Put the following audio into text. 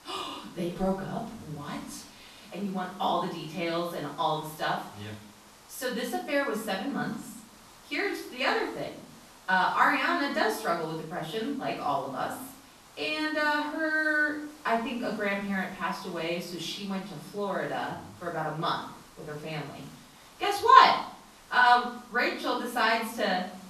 oh, they broke up? Mm-hmm. What? And you want all the details and all the stuff. Yeah. So this affair was seven months. Here's the other thing. Uh, Ariana does struggle with depression, like all of us. And uh, her, I think, a grandparent passed away. So she went to Florida mm-hmm. for about a month with her family. Guess what? Uh, Rachel decides to